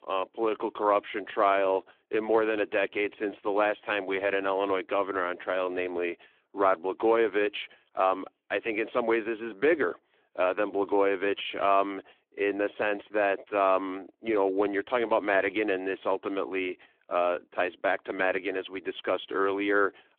uh, political corruption trial in more than a decade since the last time we had an illinois governor on trial namely rod blagojevich um, i think in some ways this is bigger uh, than blagojevich um, in the sense that, um, you know, when you're talking about Madigan, and this ultimately uh, ties back to Madigan, as we discussed earlier,